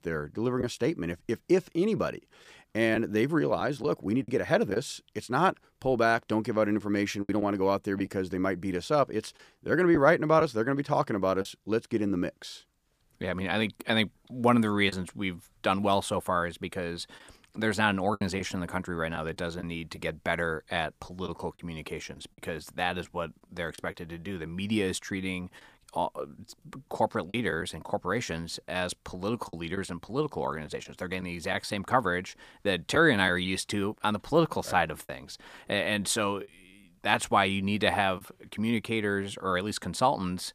there delivering a statement. If, if if anybody, and they've realized, look, we need to get ahead of this. It's not pull back, don't give out any information. We don't want to go out there because they might beat us up. It's they're going to be writing about us. They're going to be talking about us. Let's get in the mix. Yeah, I mean, I think I think one of the reasons we've done well so far is because. There's not an organization in the country right now that doesn't need to get better at political communications because that is what they're expected to do. The media is treating all corporate leaders and corporations as political leaders and political organizations. They're getting the exact same coverage that Terry and I are used to on the political right. side of things. And so. That's why you need to have communicators or at least consultants